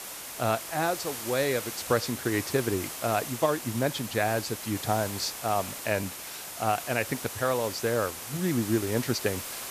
Uh, as a way of expressing creativity uh, you've already, you've mentioned jazz a few times um, and uh, and i think the parallels there are really really interesting